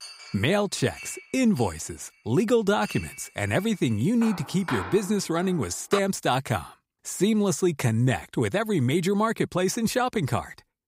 Mail checks, invoices, legal documents, and everything you need to keep your business running with Stamps.com seamlessly connect with every major marketplace and shopping cart.